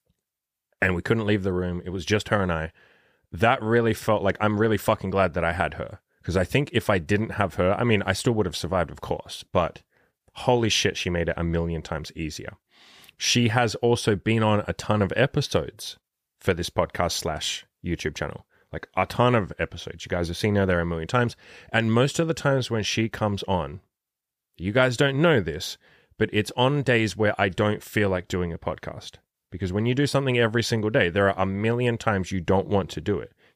And we couldn't leave the room, it was just her and I. That really felt like I'm really fucking glad that I had her. Because I think if I didn't have her, I mean I still would have survived, of course, but holy shit, she made it a million times easier. She has also been on a ton of episodes for this podcast slash YouTube channel. Like a ton of episodes. You guys have seen her there a million times. And most of the times when she comes on, you guys don't know this, but it's on days where I don't feel like doing a podcast. Because when you do something every single day, there are a million times you don't want to do it